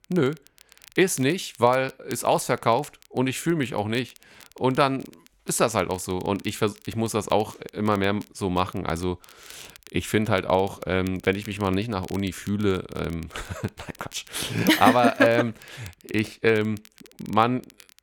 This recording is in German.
nö, ist nicht, weil ist ausverkauft und ich fühle mich auch nicht. Und dann ist das halt auch so. Und ich, vers- ich muss das auch immer mehr so machen. Also, ich finde halt auch, ähm, wenn ich mich mal nicht nach Uni fühle, ähm, nein, Quatsch. Aber ähm, ich, ähm, man